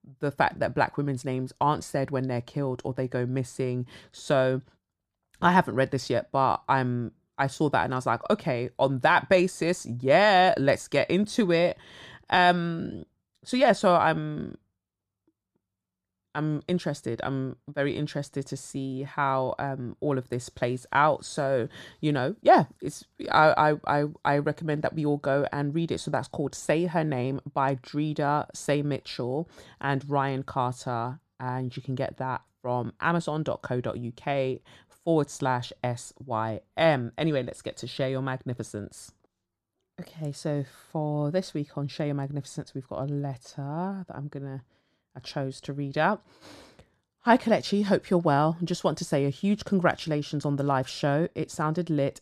the fact that black women's names aren't said when they're killed or they go missing. So I haven't read this yet, but I'm I saw that and I was like, okay, on that basis, yeah, let's get into it. Um so yeah, so I'm I'm interested. I'm very interested to see how um all of this plays out. So, you know, yeah, it's I I I recommend that we all go and read it. So that's called Say Her Name by Dreada Say Mitchell and Ryan Carter. And you can get that from Amazon.co.uk forward slash S Y M. Anyway, let's get to Share Your Magnificence. Okay, so for this week on Share Your Magnificence, we've got a letter that I'm gonna I chose to read out hi Kelechi, hope you're well just want to say a huge congratulations on the live show it sounded lit